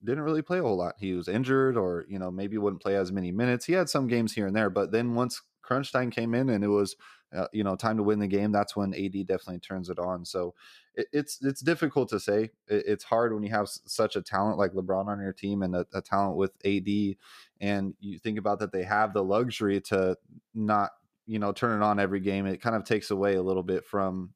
didn't really play a whole lot. He was injured or, you know, maybe wouldn't play as many minutes. He had some games here and there, but then once Crunchstein came in and it was uh, you know, time to win the game, that's when ad definitely turns it on. so it, it's it's difficult to say it, it's hard when you have such a talent like LeBron on your team and a, a talent with ad and you think about that they have the luxury to not you know turn it on every game. it kind of takes away a little bit from